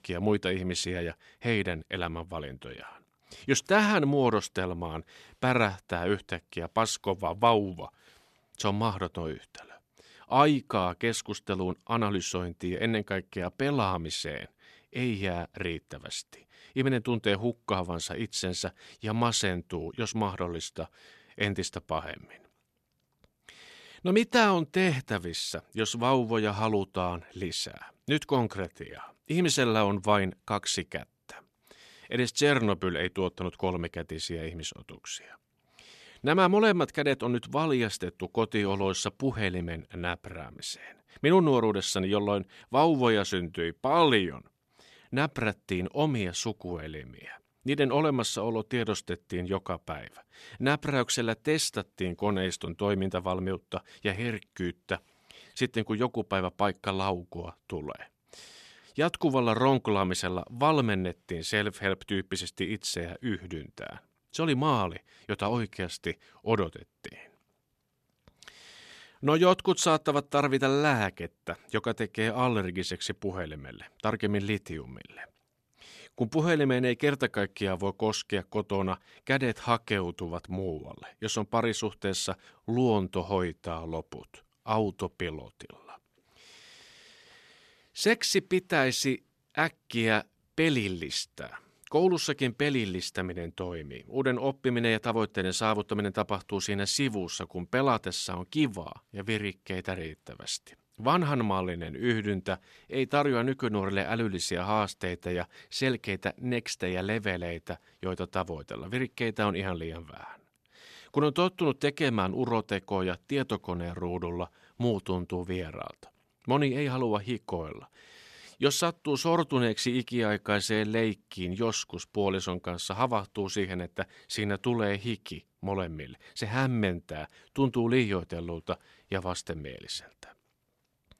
muita ihmisiä ja heidän elämänvalintojaan. Jos tähän muodostelmaan pärähtää yhtäkkiä paskova vauva, se on mahdoton yhtälö. Aikaa keskusteluun, analysointiin ja ennen kaikkea pelaamiseen ei jää riittävästi. Ihminen tuntee hukkaavansa itsensä ja masentuu, jos mahdollista, entistä pahemmin. No mitä on tehtävissä, jos vauvoja halutaan lisää? Nyt konkretiaa. Ihmisellä on vain kaksi kättä. Edes Tsernobyl ei tuottanut kolmekätisiä ihmisotuksia. Nämä molemmat kädet on nyt valjastettu kotioloissa puhelimen näpräämiseen. Minun nuoruudessani, jolloin vauvoja syntyi paljon, näprättiin omia sukuelimiä. Niiden olemassaolo tiedostettiin joka päivä. Näpräyksellä testattiin koneiston toimintavalmiutta ja herkkyyttä sitten, kun joku päivä paikka laukua tulee. Jatkuvalla ronklaamisella valmennettiin self-help-tyyppisesti itseä yhdyntää. Se oli maali, jota oikeasti odotettiin. No jotkut saattavat tarvita lääkettä, joka tekee allergiseksi puhelimelle, tarkemmin litiumille. Kun puhelimeen ei kertakaikkiaan voi koskea kotona, kädet hakeutuvat muualle. Jos on parisuhteessa, luonto hoitaa loput autopilotilla. Seksi pitäisi äkkiä pelillistää. Koulussakin pelillistäminen toimii. Uuden oppiminen ja tavoitteiden saavuttaminen tapahtuu siinä sivussa, kun pelatessa on kivaa ja virikkeitä riittävästi. Vanhanmallinen yhdyntä ei tarjoa nykynuorille älyllisiä haasteita ja selkeitä nextejä leveleitä, joita tavoitella. Virikkeitä on ihan liian vähän. Kun on tottunut tekemään urotekoja tietokoneen ruudulla, muu tuntuu vieraalta. Moni ei halua hikoilla. Jos sattuu sortuneeksi ikiaikaiseen leikkiin joskus puolison kanssa, havahtuu siihen, että siinä tulee hiki molemmille. Se hämmentää, tuntuu liioitellulta ja vastenmieliseltä.